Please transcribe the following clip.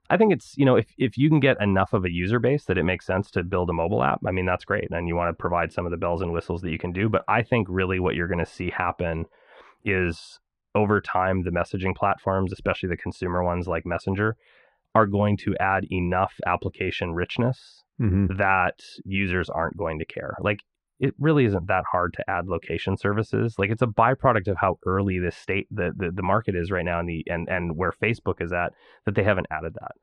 I think it's, you know, if, if you can get enough of a user base that it makes sense to build a mobile app, I mean, that's great. And you want to provide some of the bells and whistles that you can do. But I think really what you're going to see happen is over time, the messaging platforms, especially the consumer ones like Messenger, are going to add enough application richness mm-hmm. that users aren't going to care. Like, it really isn't that hard to add location services. Like it's a byproduct of how early this state the, the the market is right now, and the and and where Facebook is at that they haven't added that,